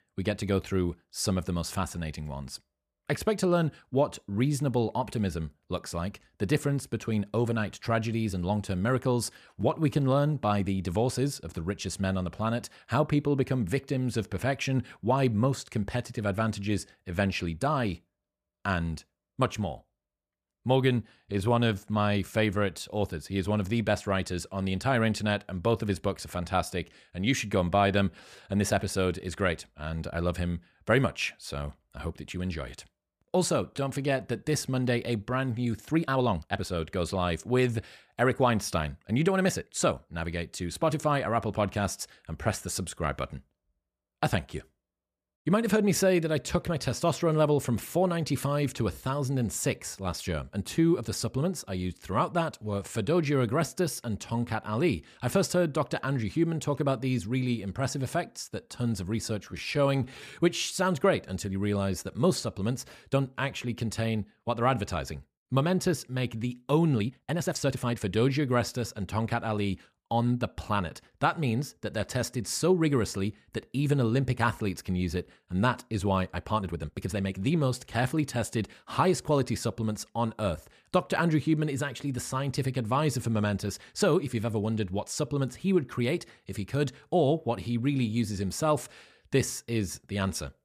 we get to go through some of the most fascinating ones. I expect to learn what reasonable optimism looks like, the difference between overnight tragedies and long term miracles, what we can learn by the divorces of the richest men on the planet, how people become victims of perfection, why most competitive advantages eventually die, and much more. Morgan is one of my favorite authors. He is one of the best writers on the entire internet, and both of his books are fantastic, and you should go and buy them. And this episode is great, and I love him very much, so I hope that you enjoy it. Also, don't forget that this Monday a brand new 3-hour long episode goes live with Eric Weinstein, and you don't want to miss it. So, navigate to Spotify or Apple Podcasts and press the subscribe button. I thank you. You might have heard me say that I took my testosterone level from 495 to 1006 last year, and two of the supplements I used throughout that were Fidogeo Agrestis and Tonkat Ali. I first heard Dr. Andrew Heumann talk about these really impressive effects that tons of research was showing, which sounds great until you realize that most supplements don't actually contain what they're advertising. Momentus make the only NSF-certified Fidogeo Agrestis and Tonkat Ali on the planet. That means that they're tested so rigorously that even Olympic athletes can use it, and that is why I partnered with them because they make the most carefully tested, highest quality supplements on earth. Dr. Andrew Huberman is actually the scientific advisor for Momentous, so if you've ever wondered what supplements he would create if he could, or what he really uses himself. This is the answer.